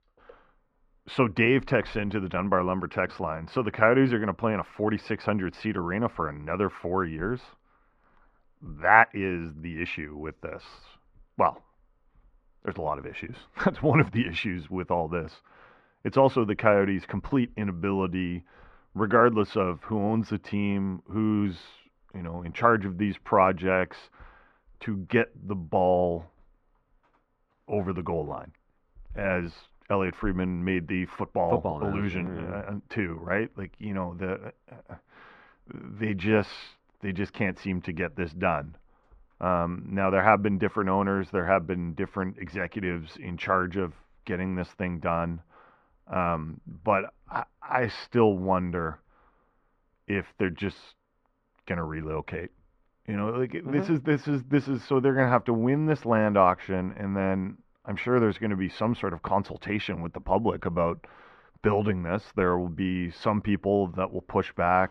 So Dave texts into the Dunbar Lumber text line. So the Coyotes are going to play in a 4,600 seat arena for another four years? That is the issue with this. Well, there's a lot of issues. That's one of the issues with all this. It's also the Coyotes' complete inability, regardless of who owns the team, who's you know in charge of these projects, to get the ball over the goal line. As Elliot Friedman made the football, football illusion yeah. too, right? Like you know, the they just they just can't seem to get this done. Um, now there have been different owners there have been different executives in charge of getting this thing done um but i I still wonder if they're just gonna relocate you know like mm-hmm. this is this is this is so they're gonna have to win this land auction and then I'm sure there's gonna be some sort of consultation with the public about building this there will be some people that will push